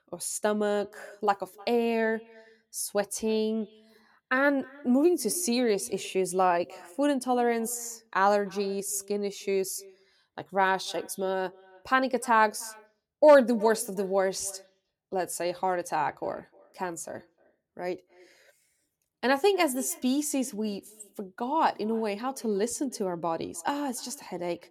or stomach lack of air sweating and moving to serious issues like food intolerance allergies skin issues like rash eczema panic attacks or the worst of the worst let's say heart attack or cancer right and i think as the species we forgot in a way how to listen to our bodies ah oh, it's just a headache